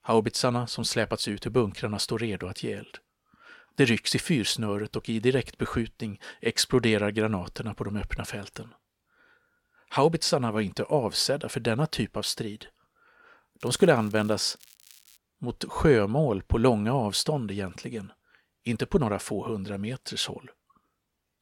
Haubitsarna, som släpats ut ur bunkrarna, står redo att ge eld. Det rycks i fyrsnöret och i direktbeskjutning exploderar granaterna på de öppna fälten. Haubitsarna var inte avsedda för denna typ av strid. De skulle användas mot sjömål på långa avstånd egentligen. Inte på några få hundra meters håll.